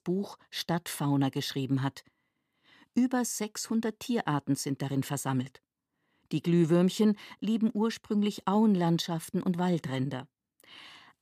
Buch Stadtfauna geschrieben hat. Über 600 Tierarten sind darin versammelt. Die Glühwürmchen lieben ursprünglich Auenlandschaften und Waldränder.